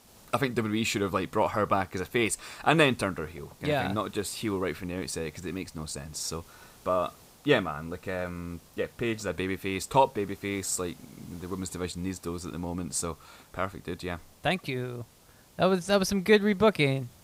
I think WWE should have like brought her back as a face and then turned her heel. Yeah, not just heel right from the outset because it makes no sense. So, but yeah, man, like um yeah, Paige's a baby face, top baby face. Like the women's division needs those at the moment. So perfect, dude. Yeah, thank you. That was that was some good rebooking.